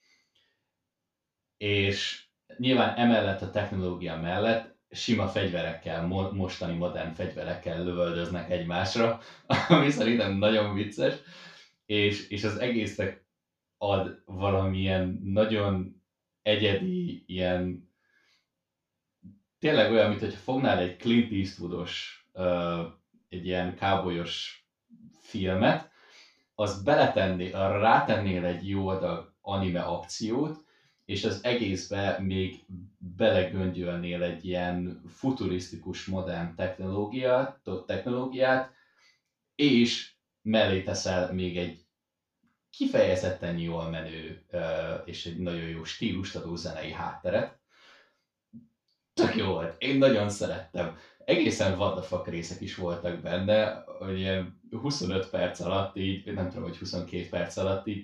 És nyilván emellett a technológia mellett sima fegyverekkel, mostani modern fegyverekkel lövöldöznek egymásra, ami szerintem nagyon vicces, és, és az egésznek ad valamilyen nagyon egyedi ilyen tényleg olyan, mintha fognál egy Clint eastwood egy ilyen kábolyos filmet, az beletenni, rátennél egy jó adag anime akciót, és az egészbe még belegöngyölnél egy ilyen futurisztikus, modern technológiát, technológiát és mellé teszel még egy kifejezetten jól menő és egy nagyon jó stílust adó zenei hátteret, csak jó volt. Én nagyon szerettem. Egészen vaddafak részek is voltak benne, hogy ilyen 25 perc alatt így, nem tudom, hogy 22 perc alatt így,